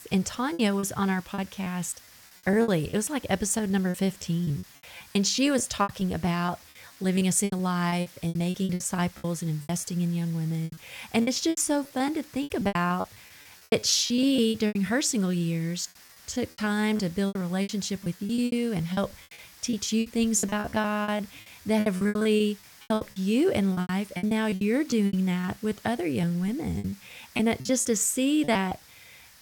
And Tanya was on our podcast early. It was like episode number 15. And she was talking about living a single life and making disciples and investing in young women. And it's just so fun to think about that she, during her single years, took time to build a relationship with you and help teach you things about God that have really helped you in life and now you're doing that with other young women and just to see that